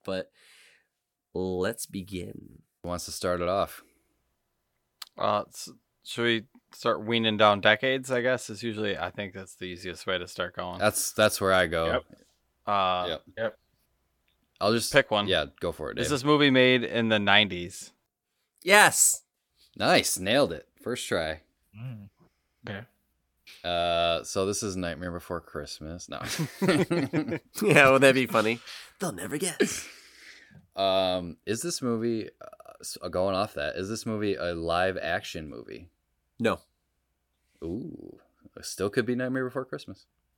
But let's begin. Who wants to start it off. Uh, should we start weaning down decades? I guess is usually. I think that's the easiest way to start going. That's that's where I go. Yep. Uh, yep. yep. I'll just pick one. Yeah, go for it. David. Is this movie made in the nineties? Yes. Nice, nailed it. First try. Mm, okay. Uh, so this is Nightmare Before Christmas. No, yeah, well, that be funny. They'll never guess. Um, is this movie uh, going off that? Is this movie a live action movie? No. Ooh, it still could be Nightmare Before Christmas.